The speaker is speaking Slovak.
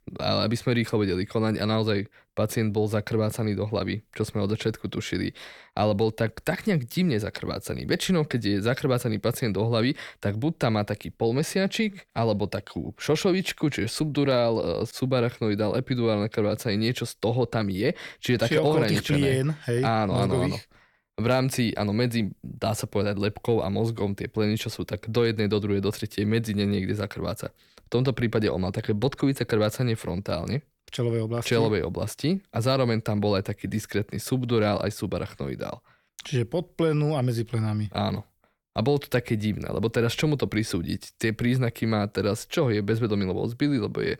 aby sme rýchlo vedeli konať. A naozaj, pacient bol zakrvácaný do hlavy, čo sme od začiatku tušili. Ale bol tak, tak nejak divne zakrvácaný. Väčšinou, keď je zakrvácaný pacient do hlavy, tak buď tam má taký polmesiačik, alebo takú šošovičku, čiže subdural, subarachnoidal, epiduálne krvácanie, niečo z toho tam je. Čiže, čiže také okolo ohraničené. Tých plien, hej, áno, mnogových. áno, áno v rámci, áno, medzi, dá sa povedať, lepkou a mozgom, tie pleny, čo sú tak do jednej, do druhej, do tretej, medzi ne niekde zakrváca. V tomto prípade on mal také bodkovice krvácanie frontálne. V čelovej oblasti. V čelovej oblasti. A zároveň tam bol aj taký diskrétny subdurál, aj subarachnoidál. Čiže pod plenu a medzi plenami. Áno. A bolo to také divné, lebo teraz čomu to prisúdiť? Tie príznaky má teraz, čo je bezvedomý, lebo zbylý, lebo je